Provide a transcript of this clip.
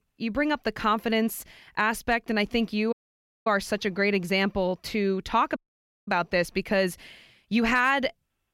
you bring up the confidence aspect. And I think you are such a great example to talk about this because you had.